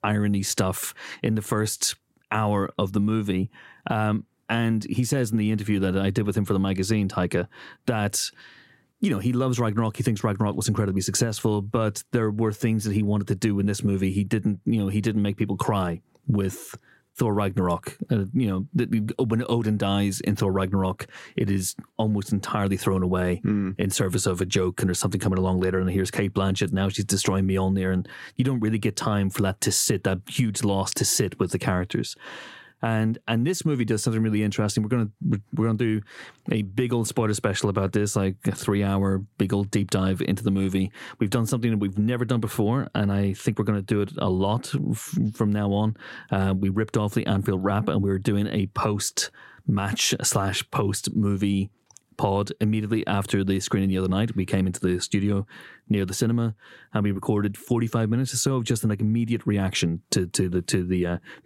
irony stuff in the first hour of the movie um, and he says in the interview that i did with him for the magazine taika that you know he loves ragnarok he thinks ragnarok was incredibly successful but there were things that he wanted to do in this movie he didn't you know he didn't make people cry with Thor Ragnarok, uh, you know the, when Odin dies in Thor Ragnarok, it is almost entirely thrown away mm. in service of a joke, and there's something coming along later, and here's Kate Blanchett, and now she's destroying me on there, and you don't really get time for that to sit, that huge loss to sit with the characters. And and this movie does something really interesting. We're gonna we're gonna do a big old spoiler special about this, like a three hour big old deep dive into the movie. We've done something that we've never done before, and I think we're gonna do it a lot f- from now on. Uh, we ripped off the Anfield wrap, and we were doing a post match slash post movie pod immediately after the screening the other night. We came into the studio near the cinema. And we recorded 45 minutes or so of just an like, immediate reaction to, to, the, to, the, uh,